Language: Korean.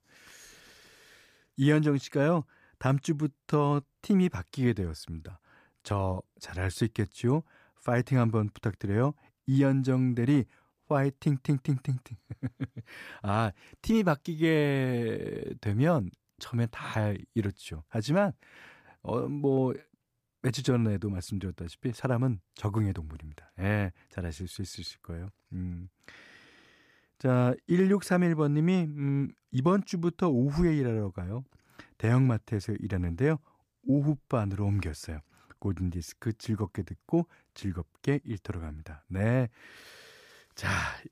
이현정 씨가요. 다음 주부터 팀이 바뀌게 되었습니다. 저잘할수 있겠죠? 파이팅 한번 부탁드려요. 이현정 대리, 파이팅, 팅팅, 팅팅. 아, 팀이 바뀌게 되면 처음엔 다 이렇죠. 하지만, 어 뭐, 며칠 전에도 말씀드렸다시피 사람은 적응의 동물입니다. 예, 네, 잘 하실 수 있으실 거예요. 음. 자, 1631번님이, 음, 이번 주부터 오후에 일하러 가요. 대형마트에서 일하는데요. 오후 반으로 옮겼어요. 골든 디스크 즐겁게 듣고 즐겁게 일터어 갑니다. 네. 자,